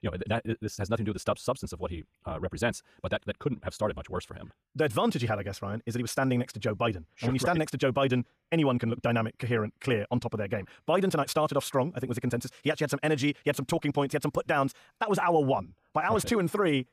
know, that this has nothing to do with the substance of what he uh, represents, but that that couldn't have started much worse for him. The advantage he had, I guess, Ryan, is that he was standing next to Joe Biden, and sure, when you stand right. next to Joe Biden. Anyone can look dynamic, coherent, clear on top of their game. Biden tonight started off strong, I think was the consensus. He actually had some energy. He had some talking points. He had some put downs. That was hour one. By hours okay. two and three,